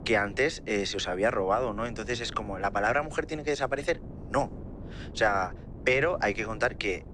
que antes eh, se os había robado, ¿no? Entonces es como, ¿la palabra mujer tiene que desaparecer? No. O sea, pero hay que contar que